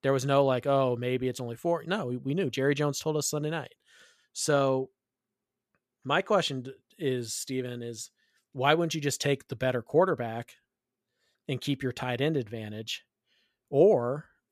There was no like, oh, maybe it's only four. No, we, we knew. Jerry Jones told us Sunday night. So, my question is, Steven, is why wouldn't you just take the better quarterback and keep your tight end advantage? Or